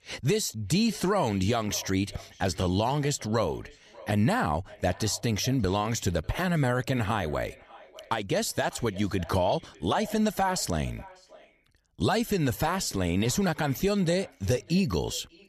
This dethroned Young Street as the longest road. And now that distinction belongs to the Pan American Highway. I guess that's what you could call life in the fast lane. Life in the fast lane is una canción de The Eagles.